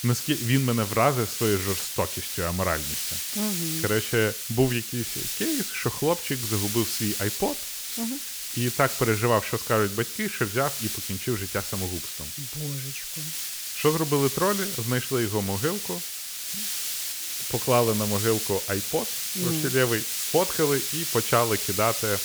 наскільки він мене вразив своєю жорстокістю аморальністю. Uh-huh. Краще, був якийсь кейс, що хлопчик загубив свій айпот uh-huh. і так переживав, що скажуть батьки, що взяв і покінчив життя самогубством. Божечко, що зробили тролі? Знайшли його могилку. Поклали на могилку iPod, mm-hmm. ось лівий, сфоткали і почали кидати